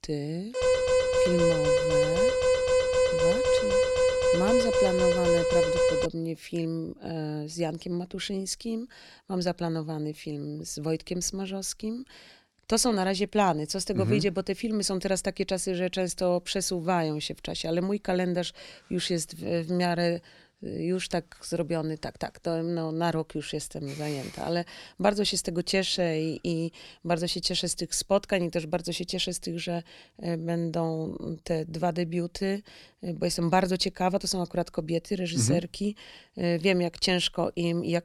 filmowe, dwa czy. Mam zaplanowany prawdopodobnie film z Jankiem Matuszyńskim, mam zaplanowany film z Wojtkiem Smarzowskim. To są na razie plany. Co z tego mhm. wyjdzie, bo te filmy są teraz takie czasy, że często przesuwają się w czasie, ale mój kalendarz już jest w miarę. Już tak zrobiony, tak, tak, to no, na rok już jestem zajęta, ale bardzo się z tego cieszę, i, i bardzo się cieszę z tych spotkań, i też bardzo się cieszę z tych, że będą te dwa debiuty, bo jestem bardzo ciekawa. To są akurat kobiety, reżyserki. Mhm. Wiem, jak ciężko im i